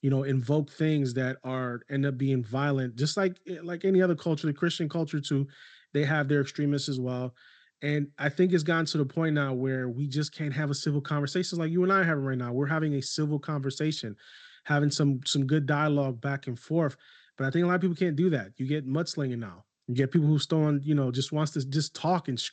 you know, invoke things that are end up being violent, just like like any other culture, the Christian culture too, they have their extremists as well. And I think it's gotten to the point now where we just can't have a civil conversation like you and I have right now. We're having a civil conversation having some some good dialogue back and forth. But I think a lot of people can't do that. You get mudslinging now. You get people who stone, you know, just wants to just talk and